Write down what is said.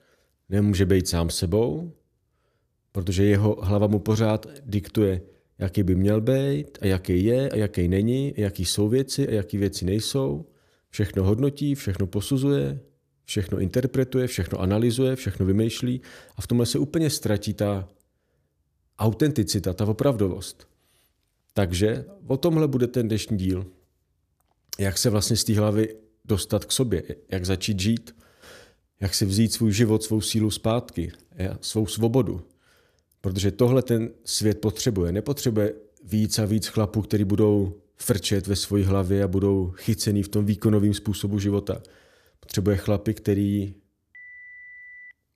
nemůže být sám sebou, protože jeho hlava mu pořád diktuje, jaký by měl být a jaký je a jaký není, a jaký jsou věci a jaký věci nejsou. Všechno hodnotí, všechno posuzuje, všechno interpretuje, všechno analyzuje, všechno vymýšlí a v tomhle se úplně ztratí ta autenticita, ta opravdovost. Takže o tomhle bude ten dnešní díl. Jak se vlastně z té hlavy dostat k sobě, jak začít žít, jak si vzít svůj život, svou sílu zpátky, je? svou svobodu. Protože tohle ten svět potřebuje. Nepotřebuje víc a víc chlapů, kteří budou frčet ve svojí hlavě a budou chycený v tom výkonovém způsobu života. Potřebuje chlapy, kteří